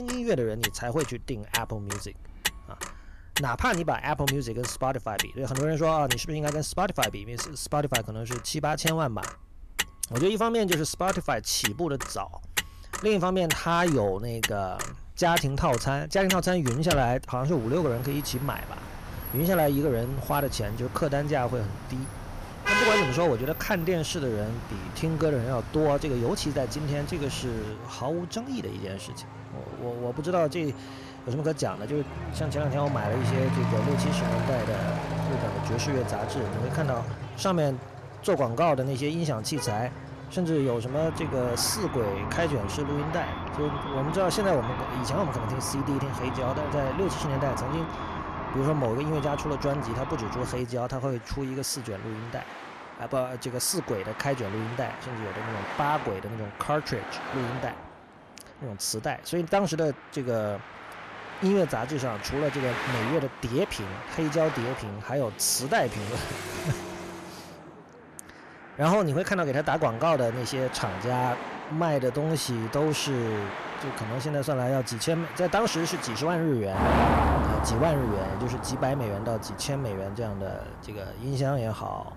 音乐的人，你才会去订 Apple Music。哪怕你把 Apple Music 跟 Spotify 比，对很多人说啊，你是不是应该跟 Spotify 比？因为 Spotify 可能是七八千万吧。我觉得一方面就是 Spotify 起步的早，另一方面它有那个家庭套餐，家庭套餐匀下来好像是五六个人可以一起买吧，匀下来一个人花的钱就是客单价会很低。但不管怎么说，我觉得看电视的人比听歌的人要多，这个尤其在今天，这个是毫无争议的一件事情。我我我不知道这有什么可讲的，就是像前两天我买了一些这个六七十年代的日本的爵士乐杂志，你会看到上面做广告的那些音响器材，甚至有什么这个四轨开卷式录音带。就我们知道现在我们以前我们可能听 CD 听黑胶，但是在六七十年代曾经，比如说某个音乐家出了专辑，他不止出黑胶，他会出一个四卷录音带，啊、呃，不这个四轨的开卷录音带，甚至有的那种八轨的那种 cartridge 录音带。那种磁带，所以当时的这个音乐杂志上，除了这个每月的碟评、黑胶碟评，还有磁带评论。然后你会看到给他打广告的那些厂家卖的东西，都是就可能现在算来要几千美，在当时是几十万日元，呃，几万日元，也就是几百美元到几千美元这样的这个音箱也好。